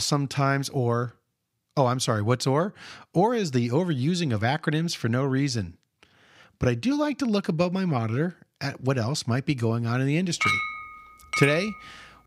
sometimes or, oh, I'm sorry, what's or? Or is the overusing of acronyms for no reason. But I do like to look above my monitor at what else might be going on in the industry. Today,